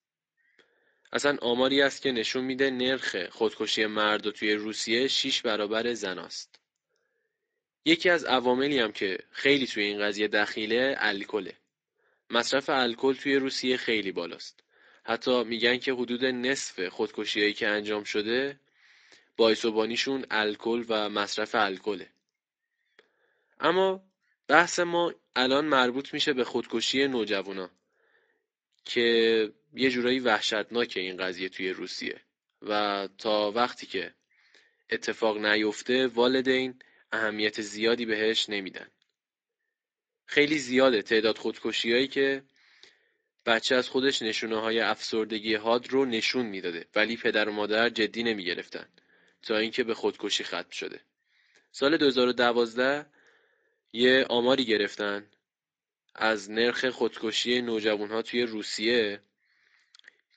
اصلا آماری است که نشون میده نرخ خودکشی مرد و توی روسیه 6 برابر زناست یکی از عواملی هم که خیلی توی این قضیه دخیله الکله مصرف الکل توی روسیه خیلی بالاست حتی میگن که حدود نصف خودکشیایی که انجام شده با ایسوبانیشون الکل و مصرف الکله اما بحث ما الان مربوط میشه به خودکشی نوجوانان که یه جورایی وحشتناکه این قضیه توی روسیه و تا وقتی که اتفاق نیفته والدین اهمیت زیادی بهش نمیدن خیلی زیاده تعداد خودکشیایی که بچه از خودش نشونه های افسردگی حاد رو نشون میداده ولی پدر و مادر جدی نمی گرفتن تا اینکه به خودکشی ختم شده. سال 2012 یه آماری گرفتن از نرخ خودکشی نوجوان ها توی روسیه